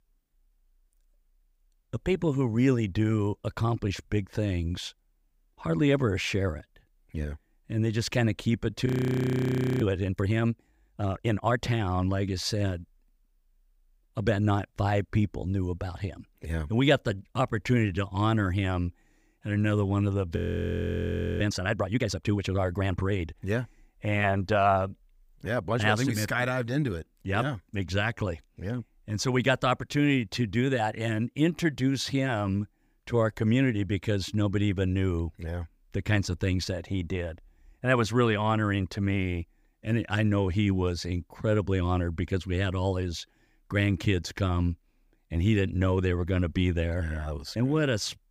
of people who really do accomplish big things hardly ever share it. Yeah. And they just kind of keep it to it. And for him, uh, in our town, like I said, about not five people knew about him. Yeah. And we got the opportunity to honor him at another one of the events that I would brought you guys up to, which was our Grand Parade. Yeah. And uh, Yeah, I, I think we skydived if, into it. Yep, yeah, exactly. Yeah. And so we got the opportunity to do that and introduce him to our community because nobody even knew yeah. the kinds of things that he did. And that was really honoring to me and i know he was incredibly honored because we had all his grandkids come and he didn't know they were going to be there yeah, and great. what a